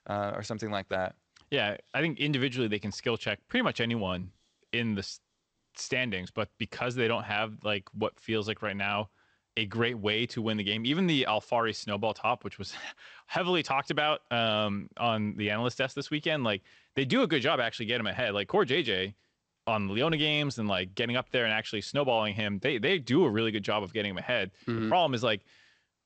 or something like that yeah i think individually they can skill check pretty much anyone in the standings but because they don't have like what feels like right now a great way to win the game even the alfari snowball top which was heavily talked about um on the analyst desk this weekend like They do a good job actually getting him ahead. Like, Core JJ on Leona games and like getting up there and actually snowballing him, they they do a really good job of getting him ahead. Mm -hmm. The problem is like